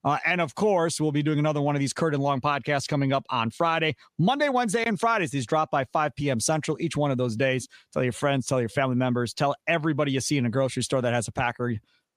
Uh, and of course, we'll be doing another one of these Curtin Long podcasts coming up on Friday, Monday, Wednesday, and Fridays. These drop by 5 p.m. Central each one of those days. Tell your friends, tell your family members, tell everybody you see in a grocery store that has a Packer uh,